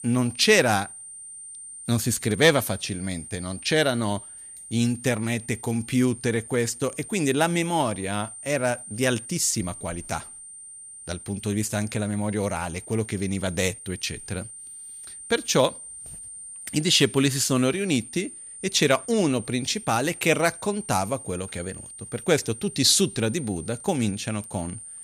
non c'era, non si scriveva facilmente, non c'erano internet e computer e questo, e quindi la memoria era di altissima qualità dal punto di vista anche della memoria orale, quello che veniva detto, eccetera. Perciò i discepoli si sono riuniti e c'era uno principale che raccontava quello che è avvenuto. Per questo tutti i sutra di Buddha cominciano con,